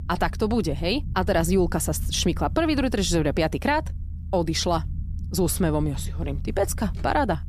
a tak to bude, hej. A teraz Julka sa šmikla prvý, druhý, že 4, 5 krát, odišla s úsmevom, ja si hovorím, ty pecka, paráda.